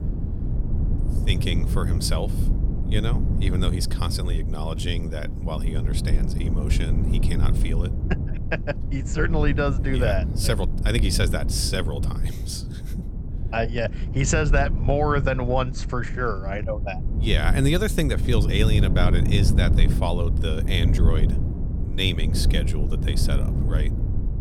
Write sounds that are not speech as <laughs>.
thinking for himself, you know, even though he's constantly acknowledging that while he understands emotion, he cannot feel it. <laughs> he certainly does do yeah, that. Several I think he says that several times. <laughs> uh, yeah, he says that more than once for sure. I know that. Yeah, and the other thing that feels alien about it is that they followed the android naming schedule that they set up, right?